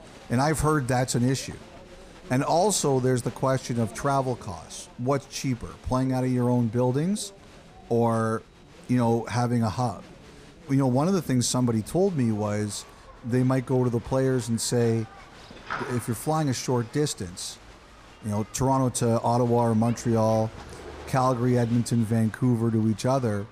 and i've heard that's an issue and also there's the question of travel costs what's cheaper playing out of your own buildings or you know having a hub you know one of the things somebody told me was they might go to the players and say if you're flying a short distance you know toronto to ottawa or montreal Calgary, Edmonton, Vancouver to each other,